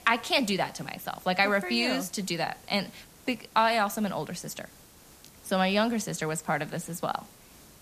i can't do that to myself like Good i refuse to do that and i also am an older sister so my younger sister was part of this as well